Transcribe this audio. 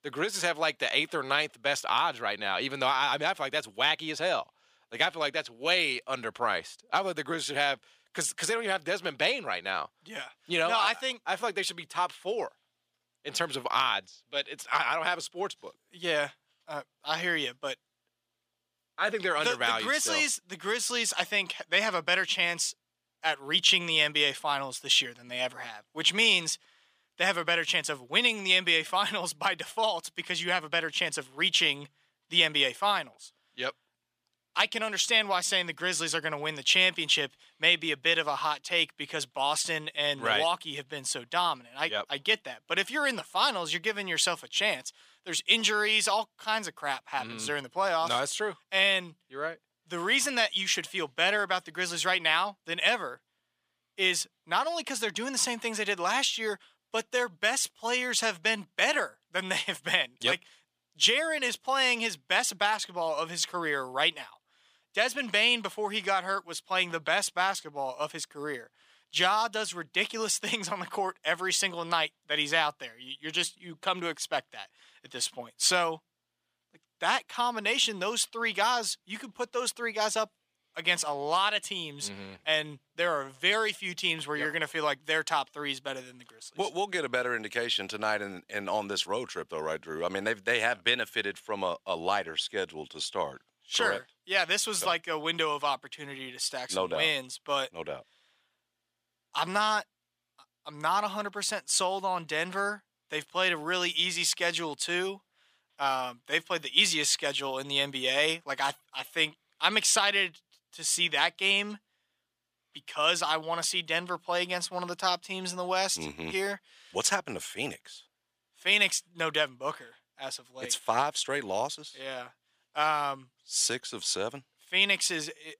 The Grizzlies have like the eighth or ninth best odds right now, even though I I, mean, I feel like that's wacky as hell. Like I feel like that's way underpriced. I feel like the Grizzlies should have because they don't even have Desmond Bain right now. Yeah, you know no, I, I think I feel like they should be top four in terms of odds, but it's I, I don't have a sports book. Yeah, uh, I hear you, but i think they're undervalued the, the grizzlies still. the grizzlies i think they have a better chance at reaching the nba finals this year than they ever have which means they have a better chance of winning the nba finals by default because you have a better chance of reaching the nba finals yep i can understand why saying the grizzlies are going to win the championship may be a bit of a hot take because boston and right. milwaukee have been so dominant I, yep. I get that but if you're in the finals you're giving yourself a chance There's injuries, all kinds of crap happens Mm -hmm. during the playoffs. No, that's true. And you're right. The reason that you should feel better about the Grizzlies right now than ever is not only because they're doing the same things they did last year, but their best players have been better than they have been. Like, Jaron is playing his best basketball of his career right now. Desmond Bain, before he got hurt, was playing the best basketball of his career. Ja does ridiculous things on the court every single night that he's out there. You're just you come to expect that at this point. So, like that combination, those three guys, you can put those three guys up against a lot of teams, mm-hmm. and there are very few teams where yeah. you're going to feel like their top three is better than the Grizzlies. We'll, we'll get a better indication tonight and, and on this road trip though, right, Drew? I mean, they they have benefited from a, a lighter schedule to start. Sure. Correct? Yeah, this was so. like a window of opportunity to stack some no wins, but no doubt. I'm not, I'm not 100% sold on Denver. They've played a really easy schedule too. Um, they've played the easiest schedule in the NBA. Like I, I think I'm excited to see that game because I want to see Denver play against one of the top teams in the West mm-hmm. here. What's happened to Phoenix? Phoenix, no Devin Booker as of late. It's five straight losses. Yeah. Um, Six of seven. Phoenix is.